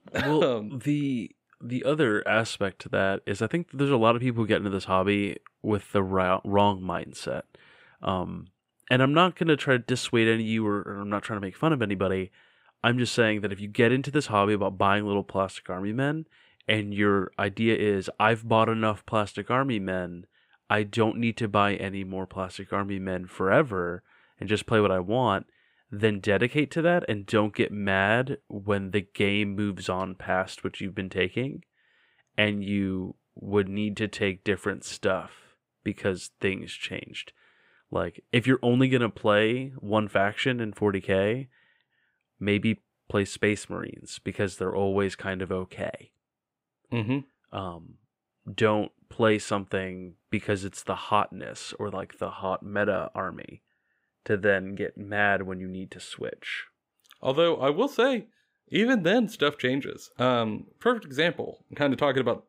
well, the, the other aspect to that is I think that there's a lot of people who get into this hobby with the ra- wrong mindset. Um, and I'm not going to try to dissuade any of you or, or I'm not trying to make fun of anybody. I'm just saying that if you get into this hobby about buying little plastic army men and your idea is I've bought enough plastic army men... I don't need to buy any more plastic army men forever and just play what I want then dedicate to that and don't get mad when the game moves on past what you've been taking and you would need to take different stuff because things changed like if you're only going to play one faction in 40k maybe play space marines because they're always kind of okay mhm um don't Play something because it's the hotness or like the hot meta army to then get mad when you need to switch, although I will say even then stuff changes um perfect example, I'm kind of talking about